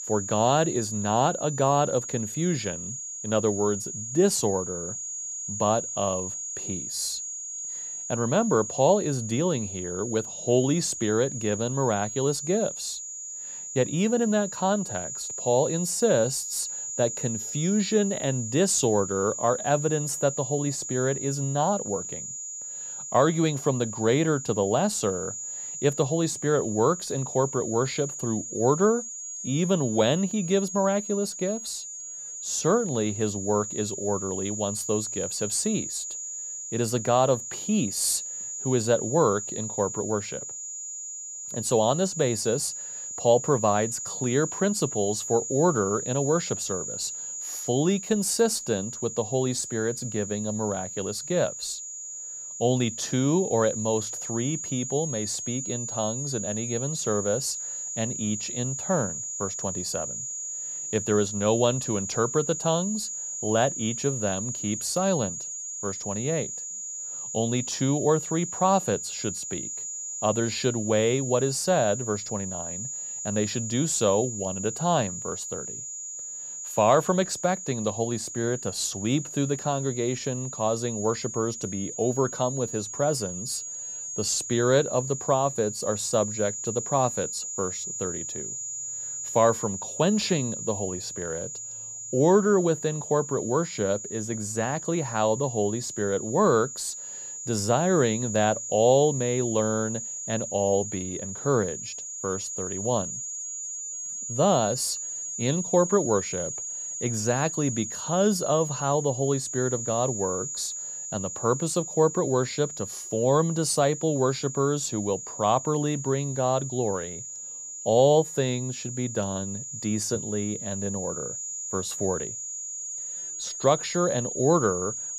For God is not a God of confusion. In other words, disorder, but of peace. And remember, Paul is dealing here with Holy Spirit given miraculous gifts. Yet, even in that context, Paul insists that confusion and disorder are evidence that the Holy Spirit is not working. Arguing from the greater to the lesser, if the Holy Spirit works in corporate worship through order, even when he gives miraculous gifts, Certainly, his work is orderly once those gifts have ceased. It is a God of peace who is at work in corporate worship. And so, on this basis, Paul provides clear principles for order in a worship service, fully consistent with the Holy Spirit's giving of miraculous gifts. Only two or at most three people may speak in tongues in any given service, and each in turn. Verse 27. If there is no one to interpret the tongues, let each of them keep silent. Verse 28. Only two or three prophets should speak. Others should weigh what is said. Verse 29. And they should do so one at a time. Verse 30. Far from expecting the Holy Spirit to sweep through the congregation, causing worshipers to be overcome with his presence, the spirit of the prophets are subject to the prophets. Verse 32 far from quenching the holy spirit order within corporate worship is exactly how the holy spirit works desiring that all may learn and all be encouraged verse thirty one thus in corporate worship exactly because of how the holy spirit of god works and the purpose of corporate worship to form disciple worshippers who will properly bring god glory all things should be done decently and in order. Verse 40. Structure and order